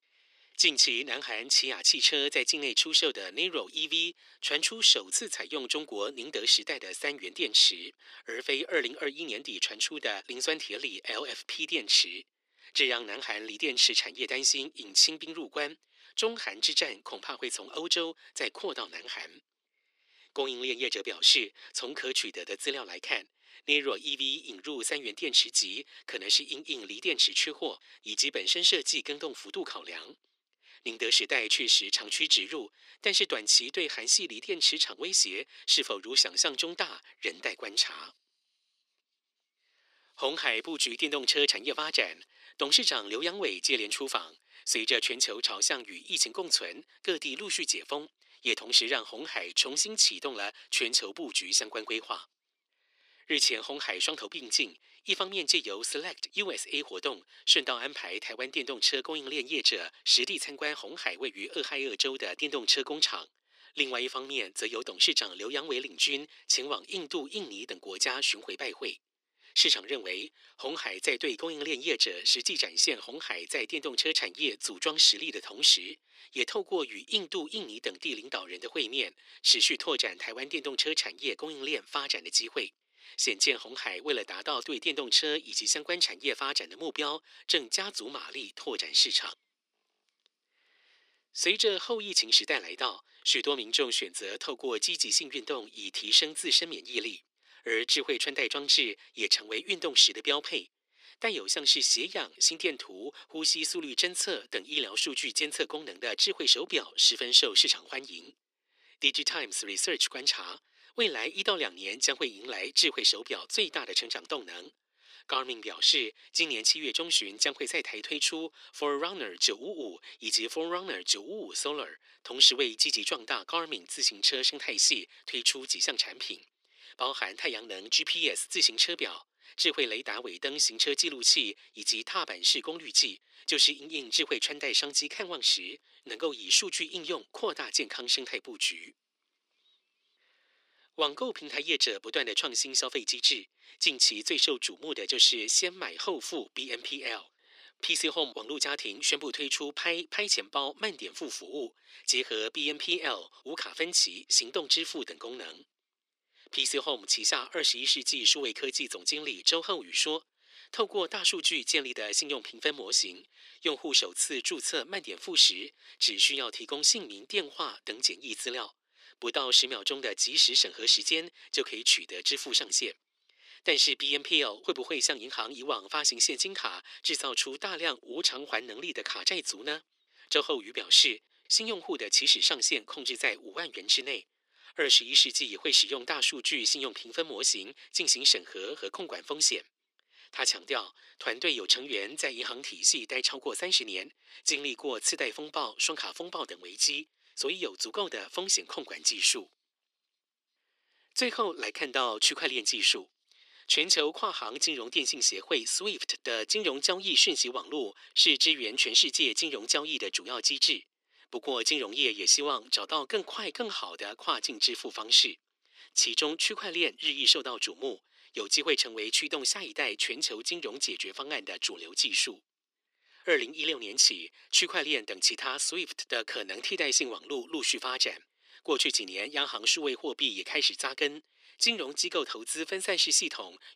近期，南韩起亚汽车在境内出售的 n e r o EV 传出首次采用中国宁德时代的三元电池，而非2021年底传出的磷酸铁锂 LFP 电池。这让南韩锂电池产业,业担心引“清兵入关”，中韩之战恐怕会从欧洲再扩到南韩。供应链业者表示，从可取得的资料来看 n e r o EV 引入三元电池级，可能是因应锂电池缺货以及本身设计跟动幅度考量。宁德时代确实长驱直入，但是短期对韩系锂电池厂威胁是否如想象中大，仍待观察。红海布局电动车产业发展，董事长刘扬伟接连出访。随着全球朝向与疫情共存，各地陆续解封，也同时让红海重新启动了全球布局相关规划。日前，红海双头并进，一方面借由 Select USA 活动，顺道安排台湾电动车供应链业者实地参观红海位于俄亥俄州的电动车工厂；另外一方面，则由董事长刘扬伟领军前往印度、印尼等国家巡回拜会。市场认为，红海在对供应链业者实际展现红海在电动车产业组装实力的同时，也透过与印度、印尼等地领导人的会面，持续拓展台湾电动车产业供应链发展的机会。显见，红海为了达到对电动车以及相关产业发展的目标，正加足马力拓展市场。随着后疫情时代来到，许多民众选择透过积极性运动以提升自身免疫力，而智慧穿戴装置也成为运动时的标配。带有像是血氧、心电图、呼吸速率侦测等医疗数据监测功能的智慧手表，十分受市场欢迎。Digitimes Research 观察。未来一到两年将会迎来智慧手表最大的成长动能。Garmin 表示，今年七月中旬将会在台推出 Forerunner 955以及 Forerunner 955 Solar，同时为积极壮大 Garmin 自行车生态系，推出几项产品，包含太阳能 GPS 自行车表、智慧雷达尾灯、行车记录器以及踏板式功率计，就是因应智慧穿戴商机，看望时能够以数据应用扩大健康生态布局。网购平台业者不断的创新消费机制，近期最受瞩目的就是先买后付 B N P L。PC Home 网络家庭宣布推出拍拍钱包慢点付服务，结合 B N P L 无卡分期、行动支付等功能。PC Home 旗下二十一世纪数位科技总经理周浩宇说，透过大数据建立的信用评分模型，用户首次注册慢点付时，只需要提供姓名、电话等简易资料。不到十秒钟的即时审核时间就可以取得支付上限，但是 BNPL 会不会像银行以往发行现金卡，制造出大量无偿还能力的卡债族呢？周厚宇表示，新用户的起始上限控制在五万元之内，二十一世纪也会使用大数据信用评分模型进行审核和控管风险。他强调，团队有成员在银行体系待超过三十年，经历过次贷风暴、双卡风暴等危机。所以有足够的风险控管技术。最后来看到区块链技术，全球跨行金融电信协会 （SWIFT） 的金融交易讯息网络是支援全世界金融交易的主要机制。不过，金融业也希望找到更快、更好的跨境支付方式，其中区块链日益受到瞩目，有机会成为驱动下一代全球金融解决方案的主流技术。二零一六年起，区块链等其他 SWIFT 的可能替代性网络陆续发展。过去几年，央行数位货币也开始扎根。金融机构投资分散式系统